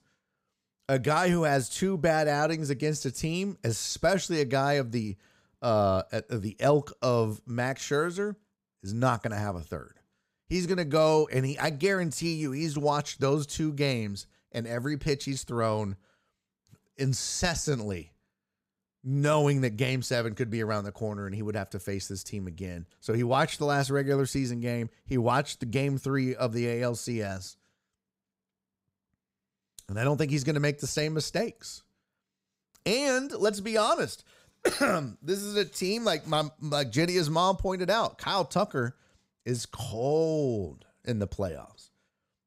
a guy who has two bad outings against a team, especially a guy of the, uh, of the Elk of Max Scherzer, is not going to have a third. He's going to go, and he, I guarantee you, he's watched those two games and every pitch he's thrown incessantly knowing that game seven could be around the corner and he would have to face this team again. So he watched the last regular season game. He watched the game three of the ALCS. And I don't think he's going to make the same mistakes. And let's be honest, this is a team like my like mom pointed out. Kyle Tucker is cold in the playoffs. You